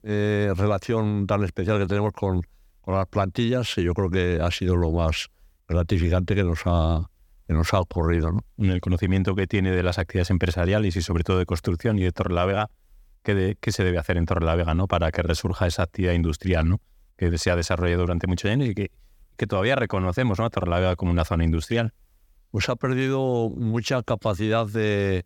eh, relación tan especial que tenemos con, con las plantillas, yo creo que ha sido lo más gratificante que nos ha que nos ha ocurrido. ¿no? En el conocimiento que tiene de las actividades empresariales y sobre todo de construcción y de Torre la Vega, ¿qué, qué se debe hacer en Torre la Vega, ¿no? Para que resurja esa actividad industrial, ¿no? Que se ha desarrollado durante muchos años y que que todavía reconocemos ¿no? a Vega como una zona industrial, pues ha perdido mucha capacidad de,